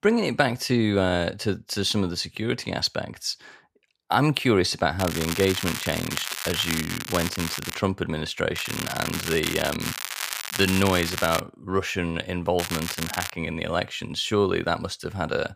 bringing it back to uh, to to some of the security aspects I'm curious about how the engagement changed as you went into the Trump administration and the um, the noise about Russian involvement and hacking in the elections. Surely that must have had a,